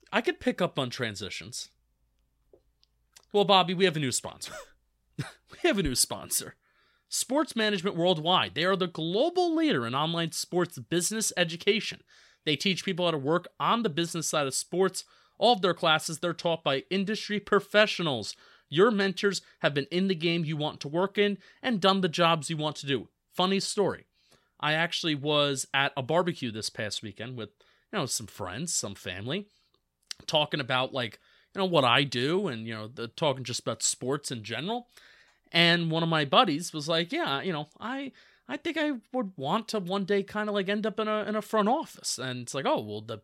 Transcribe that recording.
I could pick up on transitions. Well, Bobby, we have a new sponsor. we have a new sponsor. Sports Management Worldwide. They are the global leader in online sports business education. They teach people how to work on the business side of sports. All of their classes they're taught by industry professionals. Your mentors have been in the game you want to work in and done the jobs you want to do. Funny story. I actually was at a barbecue this past weekend with you know some friends, some family talking about like, you know, what I do and you know, the talking just about sports in general. And one of my buddies was like, yeah, you know, I I think I would want to one day kind of like end up in a in a front office. And it's like, oh well the,